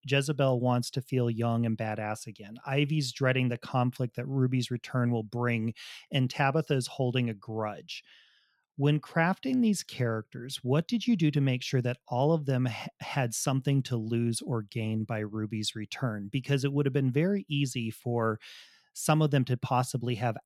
Jezebel wants to feel young and badass again. Ivy's dreading the conflict that Ruby's return will bring, and Tabitha is holding a grudge. When crafting these characters, what did you do to make sure that all of them ha- had something to lose or gain by Ruby's return? Because it would have been very easy for some of them to possibly have